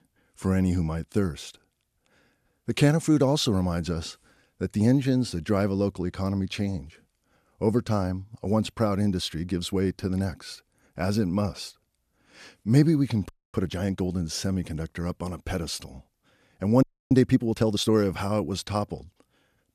for any who might thirst. The can of fruit also reminds us that the engines that drive a local economy change. Over time, a once proud industry gives way to the next, as it must. Maybe we can put a giant golden semiconductor up on a pedestal, and one day people will tell the story of how it was toppled